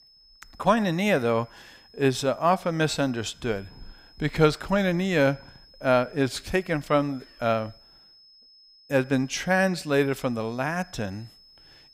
Koinonia, though, is often misunderstood. Because koinonia uh, is taken from, uh, has been translated from the Latin